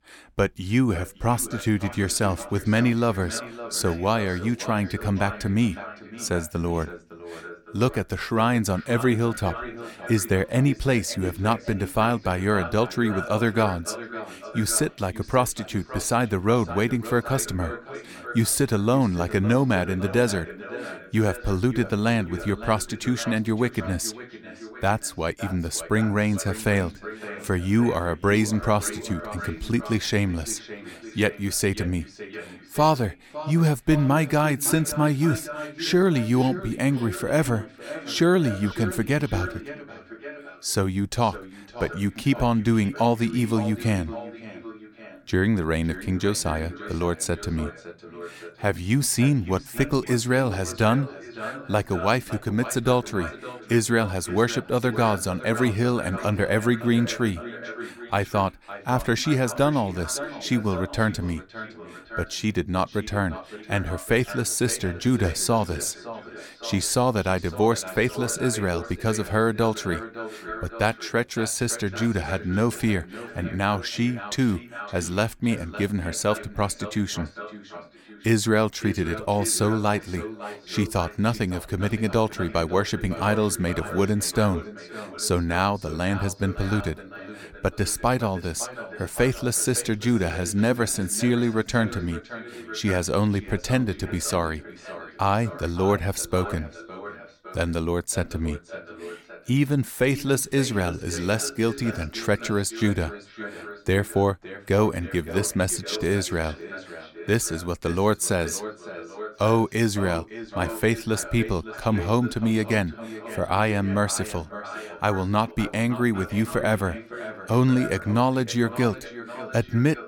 But you have prostituted yourself with many lovers, so why are you trying to come back to me? says the Lord. Look at the shrines on every hilltop. Is there any place you have not been defiled by your adultery with other gods? You sit like a prostitute beside the road waiting for a customer. You sit alone like a nomad in the desert. You have polluted the land with your prostitution and your wickedness. That's why even the spring rains have failed, for you are a brazen prostitute and completely shameless. Yet you say to me, Father, you have been my guide since my youth. Surely you won't be angry forever. Surely you can forget about it. So you talk, but you keep on doing all the evil you can. During the reign of King Josiah, the Lord said to me, have you seen what fickle Israel has done? Like a wife who commits adultery, Israel has worshipped other gods on every hill and under every green tree. I thought, after she has done all this, she will return to me. But she did not return, and her faithless sister Judah saw this. She saw that I divorced faithless Israel because of her adultery. But that treacherous sister Judah had no fear, and now she, too, has left me and given herself to prostitution. Israel treated it all so lightly. She thought nothing of committing adultery by worshipping idols made of wood and stone. So now the land has been polluted. But despite all this, her faithless sister Judah has never sincerely returned to me. She has only pretended to be sorry. I, the Lord, have spoken. Then the Lord said to me, Even faithless Israel is less guilty than treacherous Judah. Therefore, go and give this message to Israel. This is what the Lord says O Israel, my faithless people, come home to me again, for I am merciful. I will not be angry with you forever. Only acknowledge your guilt. Admit